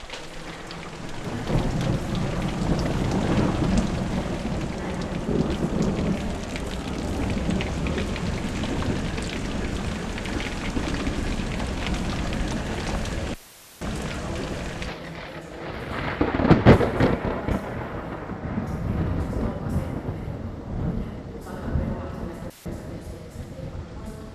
kirjoitat siinä näin. Ymmärrän täsmälleen millaisesta kauneudesta ja kiitollisuudesta Dave Lindholm laulaa, tai enemmänkin, näen, tunnen ja haistan. Olen sadekuuron piiskaamalla kesäisellä hiekkatiellä, kun aurinko lyö kiilansa pilvimuurin läpi ja vihjaa, että loppuillasta tulee jumalaisen kaunis. Et mun nähdäkseni keskeinen tai keskeisin ero laululyriikan ja muun kirjallisuuden tulkitsemisen välillä. Sanotuksia luetaan väistämättä omaa elämää vasten peilaten, koska sen laulun kanssa eletään ihan eri tavalla kuin muun taiteen. Että jos ajatellaan, että lukee yleensä lu- lukee jossain tietyssä hetkessä ja sitten se kirja pannaan pois.